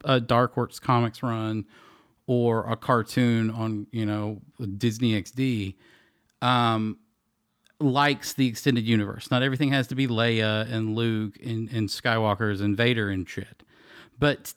a Dark Horse comics run or a cartoon on you know Disney XD, um, likes the extended universe. Not everything has to be Leia and Luke and, and Skywalker's and Vader and shit, but